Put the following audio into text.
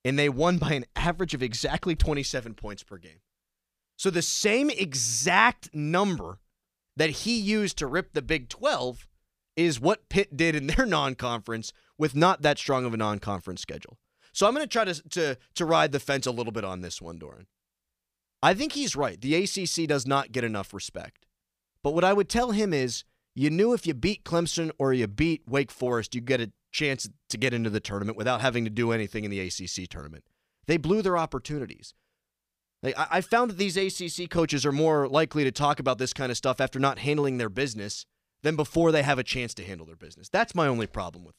and they won by an average of exactly 27 points per game. So the same exact number that he used to rip the Big 12 is what Pitt did in their non-conference with not that strong of a non-conference schedule. So I'm going to try to to ride the fence a little bit on this one, Doran. I think he's right. The ACC does not get enough respect. But what I would tell him is, you knew if you beat Clemson or you beat Wake Forest, you'd get a chance to get into the tournament without having to do anything in the ACC tournament. They blew their opportunities. I found that these ACC coaches are more likely to talk about this kind of stuff after not handling their business than before they have a chance to handle their business. That's my only problem with